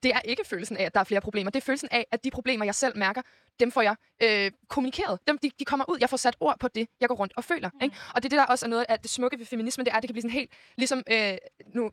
det er ikke følelsen af, at der er flere problemer. Det er følelsen af, at de problemer, jeg selv mærker, dem får jeg øh, kommunikeret. Dem, de, de kommer ud. Jeg får sat ord på det, jeg går rundt og føler. Mm. Ikke? Og det er det, der også er noget af det smukke ved feminismen, det er, at det kan blive sådan helt ligesom, øh, nu